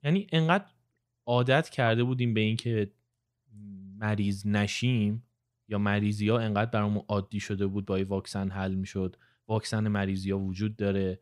یعنی انقدر عادت کرده بودیم این به اینکه مریض نشیم یا مریضی ها انقدر برامون عادی شده بود با واکسن حل میشد واکسن مریضی ها وجود داره